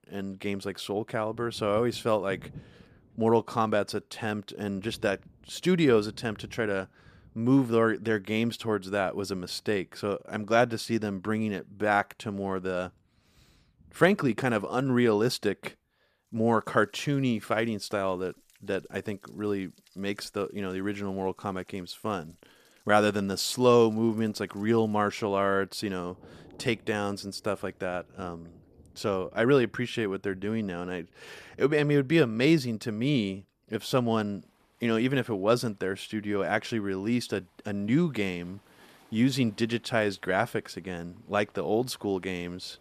and games like Soul Calibur, so I always felt like Mortal Kombat's attempt and just that studios attempt to try to move their their games towards that was a mistake. So I'm glad to see them bringing it back to more the frankly kind of unrealistic more cartoony fighting style that that I think really makes the, you know, the original Mortal Kombat games fun. Rather than the slow movements, like real martial arts, you know, takedowns and stuff like that. Um, so I really appreciate what they're doing now, and I, it would be, I mean, it would be amazing to me if someone, you know, even if it wasn't their studio, actually released a a new game using digitized graphics again, like the old school games,